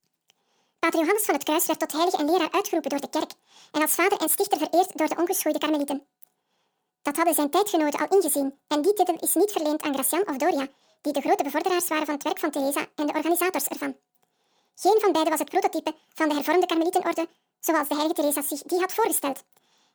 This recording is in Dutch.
Pater Johannes van het Kruis werd tot heilige en leraar uitgeroepen door de kerk en als vader en stichter vereerd door de ongeschoeide karmelieten. Dat hadden zijn tijdgenoten al ingezien en die titel is niet verleend aan Gracian of Doria, die de grote bevorderaars waren van het werk van Teresa en de organisators ervan. Geen van beiden was het prototype van de hervormde Karmelietenorde zoals de heilige Theresa zich die had voorgesteld.